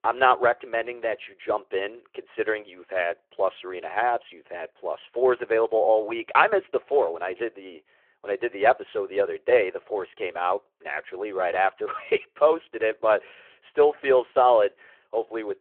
I'm not recommending that you jump in, considering you've had plus three and a halfs, so you've had plus fours available all week. I missed the four when I did the when I did the episode the other day. The fours came out naturally right after we posted it, but still feels solid. Hopefully with